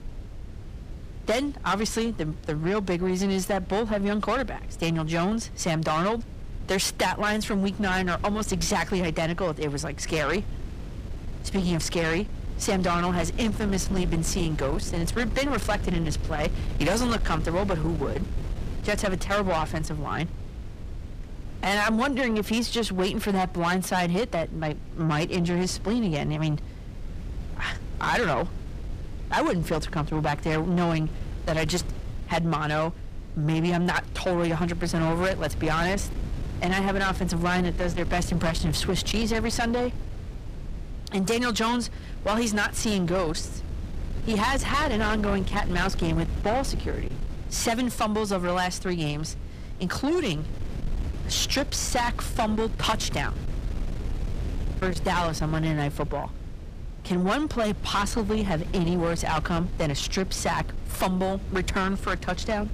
Then obviously the the real big reason is that both have young quarterbacks, Daniel Jones, Sam Darnold. Their stat lines from week 9 are almost exactly identical, it was like scary. Speaking of scary, Sam Darnold has infamously been seeing ghosts and it's re- been reflected in his play. He doesn't look comfortable, but who would? Jets have a terrible offensive line. And I'm wondering if he's just waiting for that blindside hit that might might injure his spleen again. I mean, I don't know. I wouldn't feel too comfortable back there knowing that I just had mono. Maybe I'm not totally 100% over it, let's be honest. And I have an offensive line that does their best impression of Swiss cheese every Sunday. And Daniel Jones, while he's not seeing ghosts, he has had an ongoing cat and mouse game with ball security. Seven fumbles over the last three games, including. A strip sack fumble touchdown versus Dallas on Monday Night Football. Can one play possibly have any worse outcome than a strip sack fumble return for a touchdown